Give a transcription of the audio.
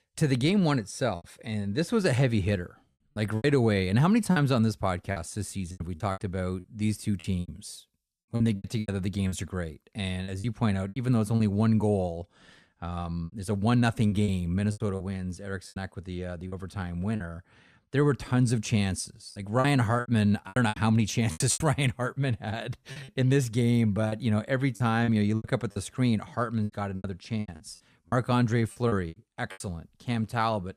To the game one itself, and this was a heavy hitter, like right away. And how many times on this podcast this season have we talked about these two teams? When they get together, the games are great. And as you point out, even though it's only one goal, um, it's a one-nothing game, Minnesota wins, Erickson Equity with the, uh, the overtime winner. There were tons of chances. Like Ryan Hartman, I don't know how many chances Ryan Hartman had in this game, but you know, every time you know you look up at the screen, Hartman's got another chance. Marc Andre Fleury, excellent. Cam Talbot,